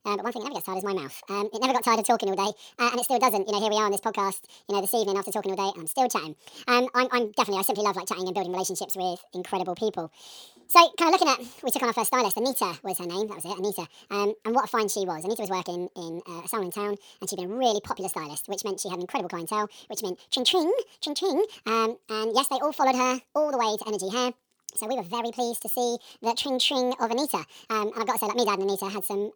Uh, but one thing, it never gets tired is my mouth. Um, it never got tired of talking all day, uh, and it still doesn't. You know, here we are on this podcast. You know, this evening after talking all day, and I'm still chatting. Um, I'm, I'm definitely, I simply love like chatting and building relationships with incredible people. So, kind of looking at, we took on our first stylist. Anita was her name. That was it, Anita. Um, and what a find she was. Anita was working in a uh, salon in town and she'd been a really popular stylist, which meant she had an incredible clientele, which meant ching ching, ching ching. Um, and yes, they all followed her all the way to energy hair so we were very pleased to see the tring tring of anita um, and i've got to say like me dad and anita had some